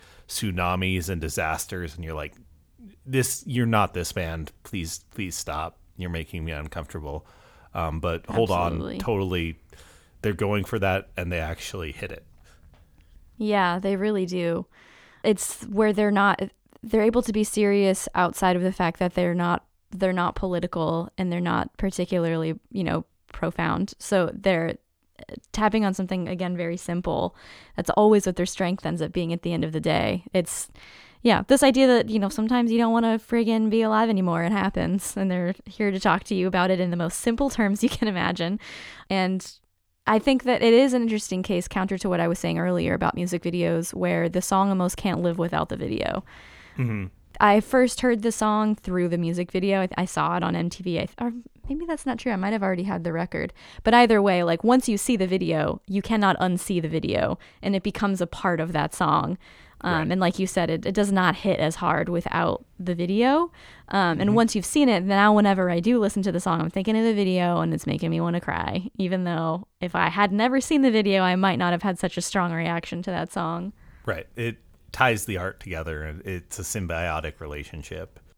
and disasters and you're like, this you're not this band. Please, please stop. You're making me uncomfortable. Um but hold Absolutely. on totally they're going for that and they actually hit it. Yeah, they really do. It's where they're not they're able to be serious outside of the fact that they're not they're not political and they're not particularly you know profound so they're tapping on something again very simple that's always what their strength ends up being at the end of the day it's yeah this idea that you know sometimes you don't want to friggin be alive anymore it happens and they're here to talk to you about it in the most simple terms you can imagine and I think that it is an interesting case counter to what I was saying earlier about music videos where the song almost can't live without the video hmm. I first heard the song through the music video. I, I saw it on MTV. I th- or maybe that's not true. I might have already had the record. But either way, like once you see the video, you cannot unsee the video, and it becomes a part of that song. Um, right. And like you said, it it does not hit as hard without the video. Um, and right. once you've seen it, now whenever I do listen to the song, I'm thinking of the video, and it's making me want to cry. Even though if I had never seen the video, I might not have had such a strong reaction to that song. Right. It ties the art together it's a symbiotic relationship.